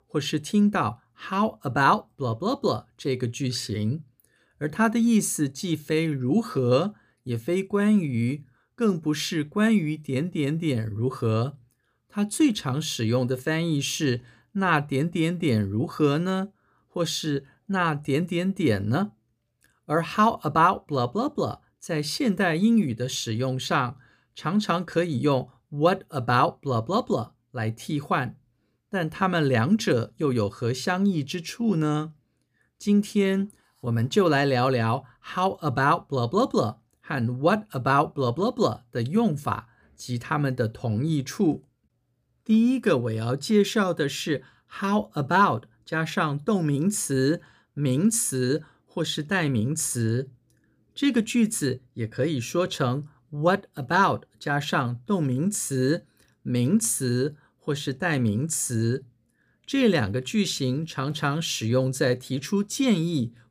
或是听到 “how about blah blah blah” 这个句型，而它的意思既非“如何”，也非“关于”。更不是关于点点点如何，它最常使用的翻译是那点点点如何呢？或是那点点点呢？而 How about blah blah blah 在现代英语的使用上，常常可以用 What about blah blah blah 来替换，但它们两者又有何相异之处呢？今天我们就来聊聊 How about blah blah blah。和 "What about blah blah blah" 的用法及它们的同义处。第一个我要介绍的是 "How about" 加上动名词、名词或是代名词。这个句子也可以说成 "What about" 加上动名词、名词或是代名词。这两个句型常常使用在提出建议